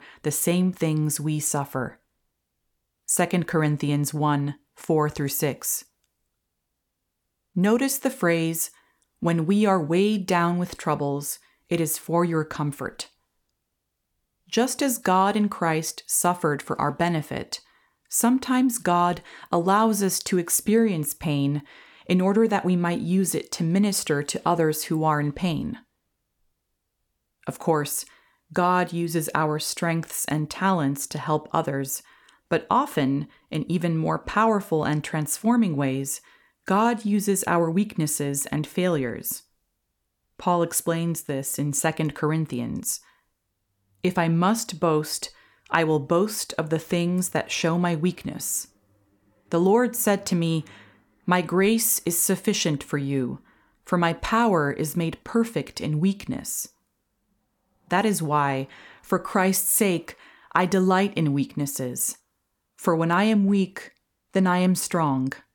the same things we suffer. 2 Corinthians 1, 4 through 6. Notice the phrase: When we are weighed down with troubles, it is for your comfort. Just as God in Christ suffered for our benefit, sometimes God allows us to experience pain. In order that we might use it to minister to others who are in pain. Of course, God uses our strengths and talents to help others, but often, in even more powerful and transforming ways, God uses our weaknesses and failures. Paul explains this in 2 Corinthians If I must boast, I will boast of the things that show my weakness. The Lord said to me, my grace is sufficient for you, for my power is made perfect in weakness. That is why, for Christ's sake, I delight in weaknesses, for when I am weak, then I am strong.